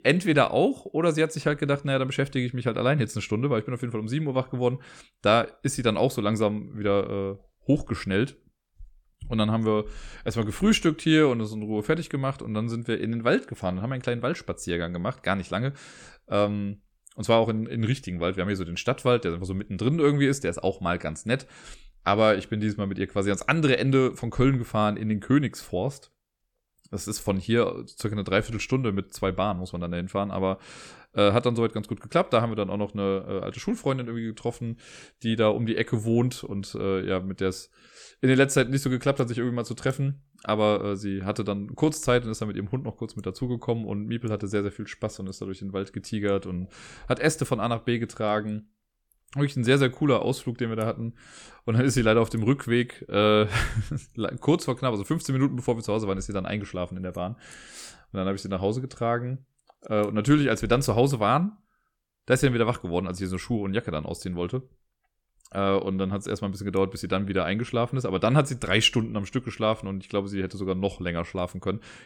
entweder auch oder sie hat sich halt gedacht, naja, da beschäftige ich mich halt allein jetzt eine Stunde, weil ich bin auf jeden Fall um 7 Uhr wach geworden, da ist sie dann auch so langsam wieder äh, hochgeschnellt und dann haben wir erstmal gefrühstückt hier und es in Ruhe fertig gemacht und dann sind wir in den Wald gefahren, und haben einen kleinen Waldspaziergang gemacht, gar nicht lange, ähm, und zwar auch in den richtigen Wald. Wir haben hier so den Stadtwald, der einfach so mittendrin irgendwie ist. Der ist auch mal ganz nett. Aber ich bin dieses Mal mit ihr quasi ans andere Ende von Köln gefahren, in den Königsforst das ist von hier circa eine Dreiviertelstunde mit zwei Bahnen muss man dann da hinfahren, aber äh, hat dann soweit ganz gut geklappt, da haben wir dann auch noch eine äh, alte Schulfreundin irgendwie getroffen, die da um die Ecke wohnt und äh, ja, mit der es in den letzten Zeit nicht so geklappt hat, sich irgendwie mal zu treffen, aber äh, sie hatte dann kurz Zeit und ist dann mit ihrem Hund noch kurz mit dazugekommen und Miepel hatte sehr, sehr viel Spaß und ist dadurch den Wald getigert und hat Äste von A nach B getragen Wirklich ein sehr, sehr cooler Ausflug, den wir da hatten. Und dann ist sie leider auf dem Rückweg. Äh, kurz vor knapp, also 15 Minuten bevor wir zu Hause waren, ist sie dann eingeschlafen in der Bahn. Und dann habe ich sie nach Hause getragen. Äh, und natürlich, als wir dann zu Hause waren, da ist sie dann wieder wach geworden, als sie ihr so Schuhe und Jacke dann ausziehen wollte. Äh, und dann hat es erstmal ein bisschen gedauert, bis sie dann wieder eingeschlafen ist. Aber dann hat sie drei Stunden am Stück geschlafen und ich glaube, sie hätte sogar noch länger schlafen können.